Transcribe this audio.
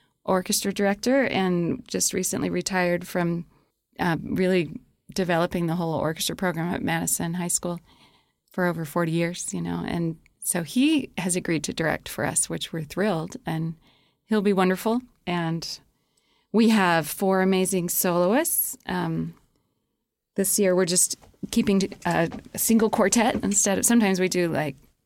orchestra director and just recently retired from uh, really developing the whole orchestra program at madison high school for over 40 years you know and so he has agreed to direct for us which we're thrilled and he'll be wonderful and we have four amazing soloists um, this year, we're just keeping a single quartet instead of, sometimes we do like